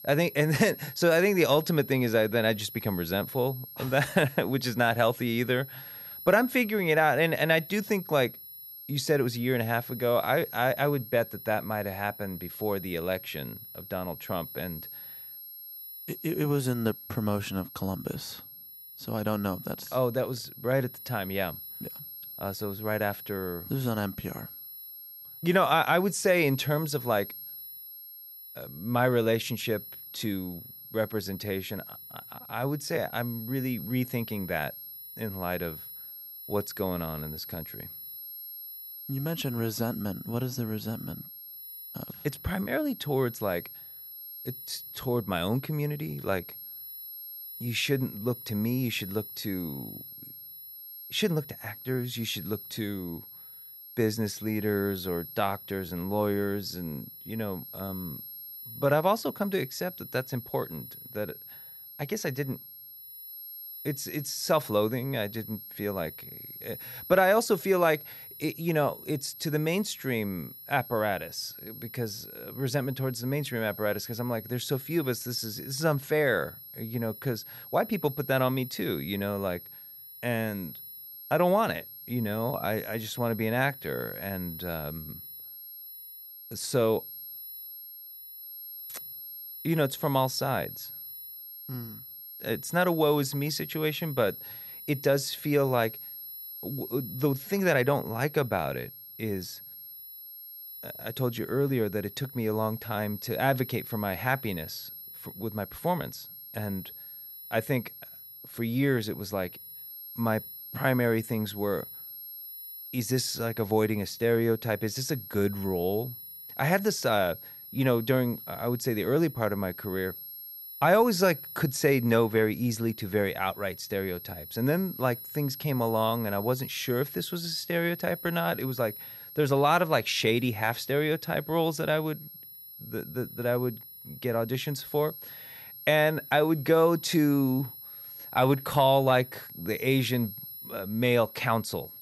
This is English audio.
I think, and then, so I think the ultimate thing is I, then I just become resentful of that, which is not healthy either. but I'm figuring it out. And, and I do think, like you said it was a year and a half ago. I, I, I would bet that that might have happened before the election of Donald Trump, and it, it was in the promotion of Columbus. So I don't know if that's: Oh, that was right at the time, yeah. Uh, so it was right after... This was on NPR. You know, I, I would say in terms of like uh, my relationship to representation, I, I would say I'm really rethinking that in light of what's going on in this country. You mentioned resentment. What is the resentment? Of? It's primarily towards like, it's toward my own community. Like, you shouldn't look to me. You should look to... You shouldn't look to actors. You should look to business leaders, or doctors, and lawyers, and you know. Um, but I've also come to accept that that's important. That it, I guess I didn't. It's it's self loathing. I didn't feel like. It, but I also feel like it, you know it's to the mainstream apparatus because uh, resentment towards the mainstream apparatus because I'm like there's so few of us. This is this is unfair, you know. Because white people put that on me too, you know, like and. I don't want it, you know. I, I just want to be an actor. And um, so, you know, it's from all sides. Mm. It's not a woe is me situation, but it does feel like w- the thing that I don't like about it is I told you earlier that it took me a long time to advocate for my happiness for, with my performance. And I think for years it was like my. Primary things were: is this like avoiding a stereotype? Is this a good role? I had this, uh, you know, during I would say the early part of my career. I always like could say no very easily to very outright stereotypes. And then like things came along, and I wasn't sure if this was a stereotype or not. It was like there's a lot of like shady half stereotype roles that I would that, that that I would get auditions for, and I would go to, I would call like the Asian. Uh, male counsel,